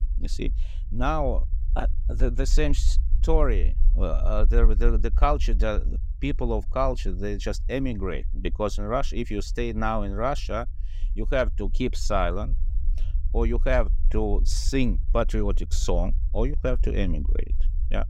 You see, now uh, the, the same story, uh, the, the the culture the, People of culture, they just emigrate because in Russia, if you stay now in Russia, you have to keep silent or you have to sing patriotic song or you have to emigrate. Yeah,